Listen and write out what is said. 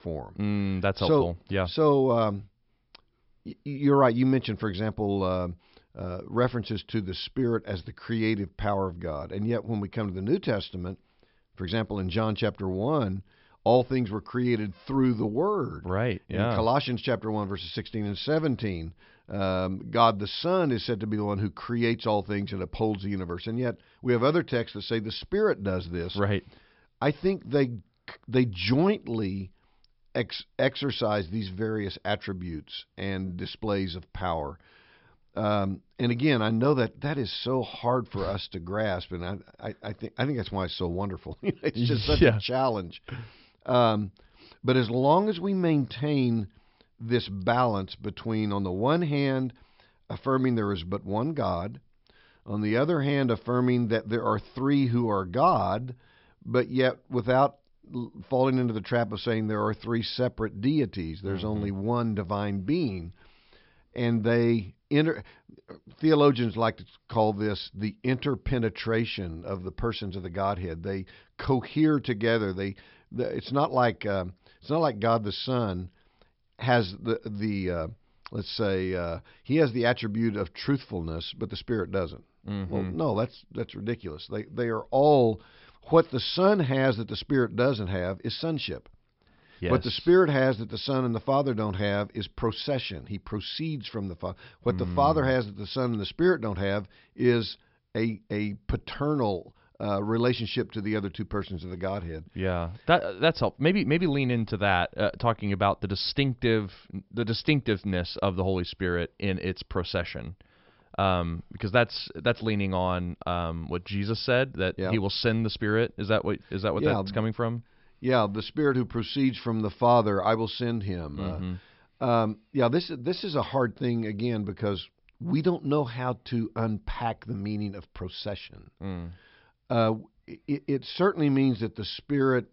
Mm, That's helpful. Yeah. So um, you're right. You mentioned, for example, uh, uh, references to the Spirit as the creative power of God. And yet, when we come to the New Testament, for example, in John chapter 1, all things were created through the Word. Right. In Colossians chapter 1, verses 16 and 17, um, God the Son is said to be the one who creates all things and upholds the universe. And yet, we have other texts that say the Spirit does this. Right. I think they. They jointly ex- exercise these various attributes and displays of power. Um, and again, I know that that is so hard for us to grasp. And I, I, I think, I think that's why it's so wonderful. it's just such yeah. a challenge. Um, but as long as we maintain this balance between, on the one hand, affirming there is but one God, on the other hand, affirming that there are three who are God, but yet without Falling into the trap of saying there are three separate deities, there's mm-hmm. only one divine being, and they inter- Theologians like to call this the interpenetration of the persons of the Godhead. They cohere together. They, the, it's not like uh, it's not like God the Son has the the uh, let's say uh, he has the attribute of truthfulness, but the Spirit doesn't. Mm-hmm. Well, no, that's that's ridiculous. They they are all. What the Son has that the Spirit doesn't have is sonship. Yes. What the Spirit has that the Son and the Father don't have is procession. He proceeds from the Father. What mm. the Father has that the Son and the Spirit don't have is a, a paternal uh, relationship to the other two persons of the Godhead. Yeah, that, that's helpful. Maybe, maybe lean into that, uh, talking about the, distinctive, the distinctiveness of the Holy Spirit in its procession. Um, because that's that's leaning on um, what Jesus said that yeah. he will send the Spirit. Is that what is that what yeah, that's coming from? Yeah, the Spirit who proceeds from the Father, I will send him. Mm-hmm. Uh, um, yeah, this is this is a hard thing again because we don't know how to unpack the meaning of procession. Mm. Uh, it, it certainly means that the Spirit